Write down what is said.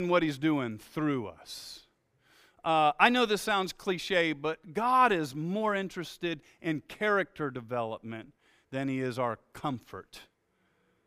what He's doing through us. Uh, I know this sounds cliche, but God is more interested in character development than He is our comfort